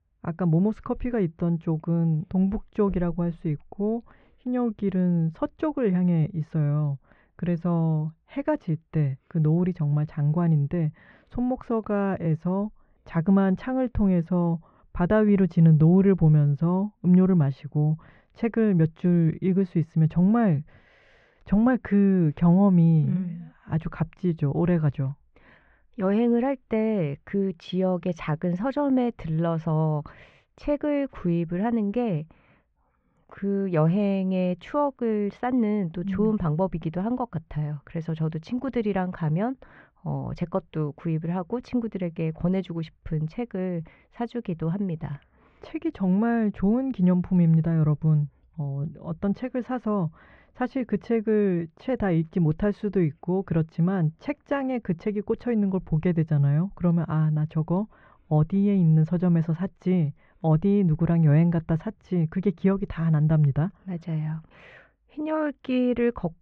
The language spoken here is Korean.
아까 모모스 커피가 있던 쪽은 동북쪽이라고 할수 있고 흰여울길은 서쪽을 향해 있어요. 그래서 해가 질때그 노을이 정말 장관인데 손목서가에서 자그마한 창을 통해서 바다 위로 지는 노을을 보면서 음료를 마시고 책을 몇줄 읽을 수 있으면 정말, 정말 그 경험이 아주 값지죠, 오래가죠. 여행을 할때그 지역의 작은 서점에 들러서 책을 구입을 하는 게그 여행의 추억을 쌓는 또 좋은 음. 방법이기도 한것 같아요. 그래서 저도 친구들이랑 가면 어, 제 것도 구입을 하고 친구들에게 권해주고 싶은 책을 사주기도 합니다. 책이 정말 좋은 기념품입니다, 여러분. 어, 어떤 책을 사서 사실 그 책을 최다 읽지 못할 수도 있고 그렇지만 책장에 그 책이 꽂혀 있는 걸 보게 되잖아요. 그러면 아나 저거 어디에 있는 서점에서 샀지, 어디 누구랑 여행갔다 샀지, 그게 기억이 다 난답니다. 맞아요. 흰열길을